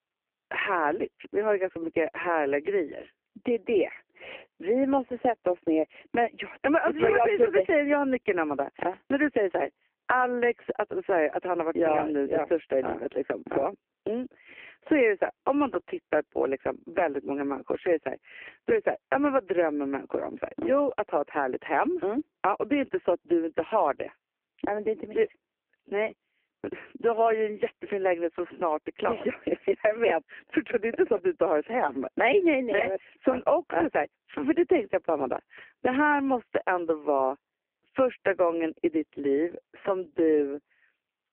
härligt. Vi har ju ganska mycket härliga grejer. Det är det. Vi måste sätta oss ner. Men jag, ja, men, alltså, jag, trodde... som säger, jag har nyckeln, Amanda. Ja. När du säger så här, Alex att, så här, att han har varit ja, med om ja. det största i ja. livet. Liksom. så ja. mm. så är det så här, Om man då tittar på liksom väldigt många människor, vad drömmer människor om? Så här, mm. Jo, att ha ett härligt hem. Mm. Ja, och Det är inte så att du inte har det. Nej, ja, men det är inte mitt. Det, nej. Du har ju en jättefin lägenhet som snart är klar. Jag, jag vet. Så, för då är det är inte så att du inte har ett hem. nej för Det tänkte jag på Amanda det här måste ändå vara första gången i ditt liv som du...